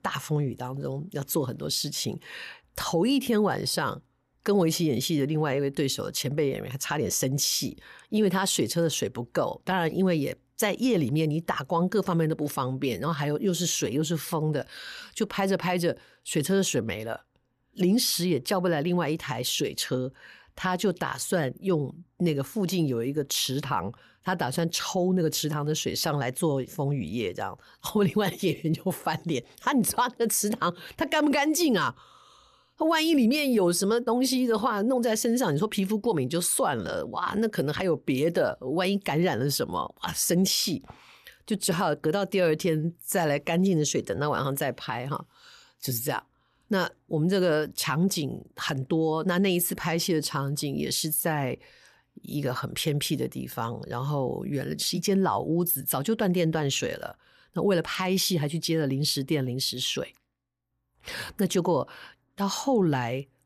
大风雨当中要做很多事情。头一天晚上，跟我一起演戏的另外一位对手的前辈演员，还差点生气，因为他水车的水不够。当然，因为也。在夜里面，你打光各方面都不方便，然后还有又是水又是风的，就拍着拍着水车的水没了，临时也叫不来另外一台水车，他就打算用那个附近有一个池塘，他打算抽那个池塘的水上来做风雨夜这样。然后另外演员就翻脸，他你抓那个池塘，它干不干净啊？万一里面有什么东西的话，弄在身上，你说皮肤过敏就算了，哇，那可能还有别的。万一感染了什么，哇，生气，就只好隔到第二天再来干净的水，等到晚上再拍哈，就是这样。那我们这个场景很多，那那一次拍戏的场景也是在一个很偏僻的地方，然后原来是一间老屋子，早就断电断水了。那为了拍戏，还去接了临时电、临时水，那结果。到后来